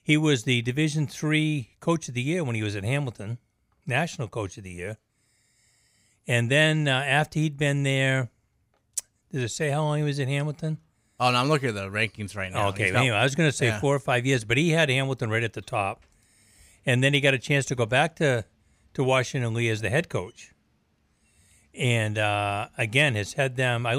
He was the Division Three Coach of the Year when he was at Hamilton, National Coach of the Year. And then uh, after he'd been there, did it say how long he was at Hamilton? Oh, no, I'm looking at the rankings right now. Oh, okay, not, anyway, I was going to say yeah. four or five years, but he had Hamilton right at the top. And then he got a chance to go back to, to Washington Lee as the head coach. And uh, again, has had them. I